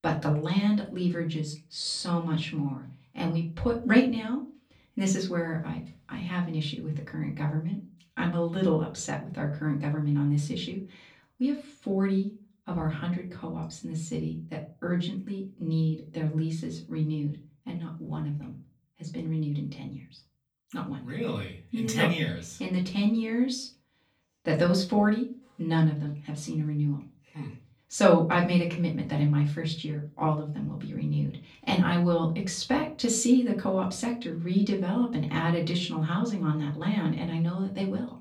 but the land leverages so much more. And we put right now, this is where I, I have an issue with the current government. I'm a little upset with our current government on this issue. We have forty of our hundred co ops in the city that urgently need their leases renewed and not one of them has been renewed in ten years. Not one. Really? In no. ten years. In the ten years that those forty, none of them have seen a renewal. So I've made a commitment that in my first year all of them will be renewed and I will expect to see the co-op sector redevelop and add additional housing on that land and I know that they will